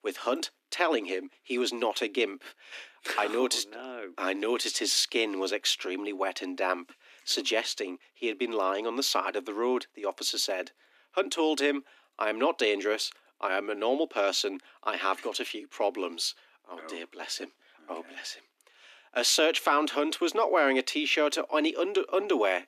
with hunt telling him he was not a gimp I oh, noticed no. I noticed his skin was extremely wet and damp suggesting he had been lying on the side of the road the officer said Hunt told him, I am not dangerous. I am a normal person. I have got a few problems. Oh, oh. dear, bless him. Okay. Oh, bless him. A search found Hunt was not wearing a t shirt or any under- underwear